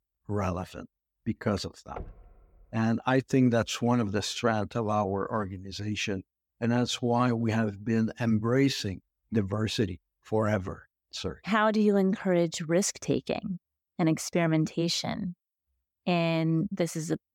relevant because of that. And I think that's one of the strengths of our organization. And that's why we have been embracing diversity forever, sir. How do you encourage risk taking and experimentation? and this is a